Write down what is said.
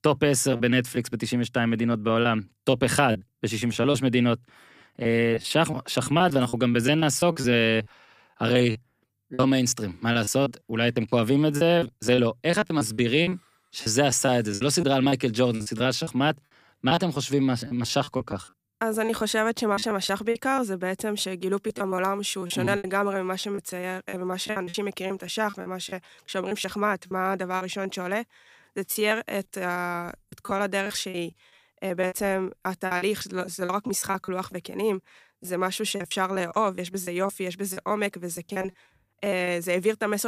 טופ 10 בנטפליקס ב-92 מדינות בעולם, טופ 1 ב-63 מדינות. שחמט, ואנחנו גם בזה נעסוק, זה הרי לא מיינסטרים, מה לעשות? אולי אתם כואבים את זה, זה לא. איך אתם מסבירים שזה עשה את זה? זה לא סדרה על מייקל ג'ורדן, סדרה על שחמט. מה אתם חושבים משך כל כך? אז אני חושבת שמה שמשך בעיקר, זה בעצם שגילו פתאום עולם שהוא שונה לגמרי ממה שאנשים מכירים את השח, ממה שכשאומרים שחמט, מה הדבר הראשון שעולה. זה צייר את, ה, את כל הדרך שהיא בעצם התהליך, זה לא רק משחק לוח וכנים, זה משהו שאפשר לאהוב, יש בזה יופי, יש בזה עומק, וזה כן, זה העביר את